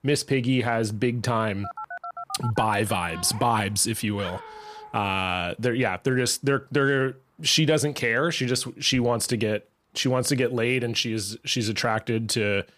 Miss Piggy has big time, bi vibes, vibes, if you will. Uh, they're yeah, they're just they're they're. She doesn't care. She just she wants to get she wants to get laid, and she is she's attracted to